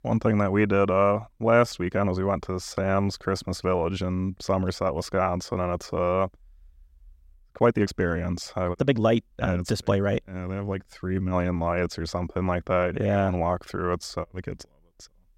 one thing that we did uh, last weekend was we went to Sam's Christmas Village in Somerset, Wisconsin, and it's uh, quite the experience. Would, it's a big light and uh, display, right? Yeah, they have like three million lights or something like that. Yeah, and walk through it's so the kids.